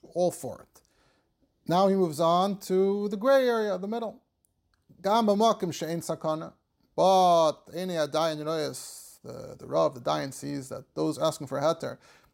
all for it. Now he moves on to the gray area, the middle. But the rab the, the dying sees that those asking for hatter